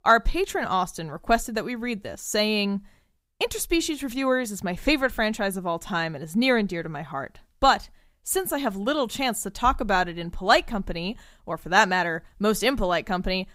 Our patron Austin requested that we read this, saying, "Interspecies Reviewers is my favorite franchise of all time and is near and dear to my heart. But since I have little chance to talk about it in polite company, or for that matter, most impolite company,